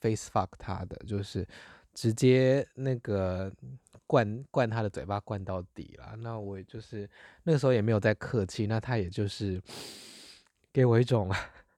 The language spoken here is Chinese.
Fuck 他的，就是直接那个灌灌他的嘴巴灌到底了。那我也就是那个时候也没有在客气，那他也就是给我一种